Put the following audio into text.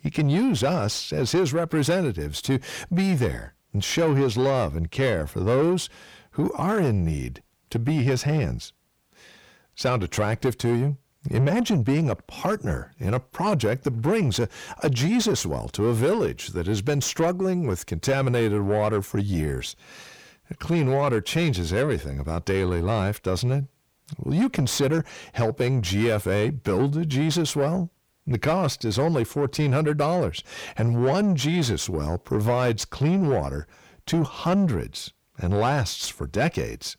He can use us as his representatives to be there and show his love and care for those who are in need to be his hands. Sound attractive to you? Imagine being a partner in a project that brings a, a Jesus well to a village that has been struggling with contaminated water for years. Clean water changes everything about daily life, doesn't it? Will you consider helping GFA build a Jesus well? The cost is only $1,400, and one Jesus well provides clean water to hundreds and lasts for decades.